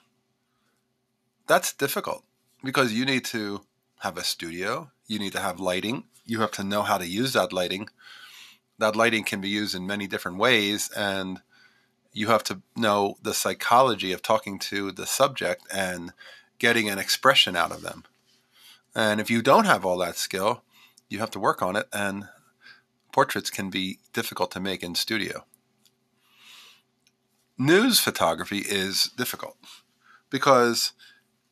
that's difficult because you need to have a studio you need to have lighting you have to know how to use that lighting that lighting can be used in many different ways and you have to know the psychology of talking to the subject and getting an expression out of them. And if you don't have all that skill, you have to work on it, and portraits can be difficult to make in studio. News photography is difficult because